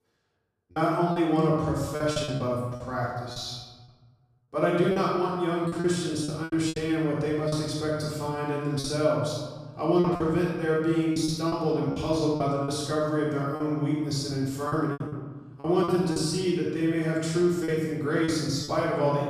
not only one of profession, but of practice. But I do not want young Christians to understand what they must expect to find in themselves. I want to prevent their being stumbled and puzzled by the discovery of their own weakness and infirmity. I want them to see that they may have true faith and grace in spite of all the